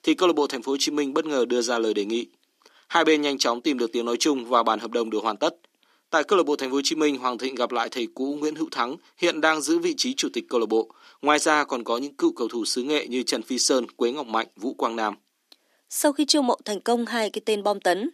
thì câu lạc bộ Thành phố Hồ Chí Minh bất ngờ đưa ra lời đề nghị. Hai bên nhanh chóng tìm được tiếng nói chung và bản hợp đồng được hoàn tất. Tại câu lạc bộ Thành phố Hồ Chí Minh, Hoàng Thịnh gặp lại thầy cũ Nguyễn Hữu Thắng, hiện đang giữ vị trí chủ tịch câu lạc bộ. Ngoài ra còn có những cựu cầu thủ xứ Nghệ như Trần Phi Sơn, Quế Ngọc Mạnh, Vũ Quang Nam. Sau khi chiêu mộ thành công hai cái tên bom tấn